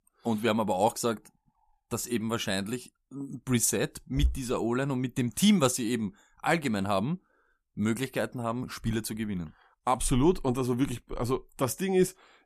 Und wir haben aber auch gesagt, dass eben wahrscheinlich Preset mit dieser olen und mit dem Team, was sie eben allgemein haben, Möglichkeiten haben, Spiele zu gewinnen. Absolut. Und also wirklich. Also das Ding ist.